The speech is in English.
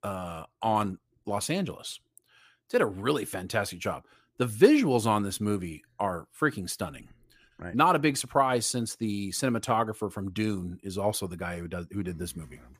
on Los Angeles. It's did a really fantastic job. The visuals on this movie are freaking stunning. Right. Not a big surprise since the cinematographer from Dune is also the guy who does who did this movie. Of